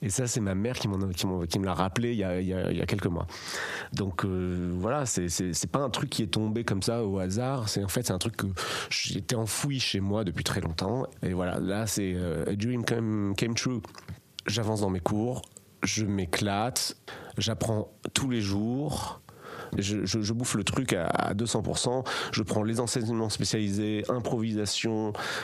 Et ça, c'est ma mère qui me qui qui qui qui l'a rappelé il y, a, il, y a, il y a quelques mois. Donc, euh, voilà, c'est, c'est, c'est pas un truc qui est tombé comme ça au hasard. C'est En fait, c'est un truc que j'étais enfoui chez moi depuis très longtemps. Et voilà, là, c'est euh, « a dream come came true ». J'avance dans mes cours. Je m'éclate, j'apprends tous les jours, je, je, je bouffe le truc à, à 200%, je prends les enseignements spécialisés, improvisation,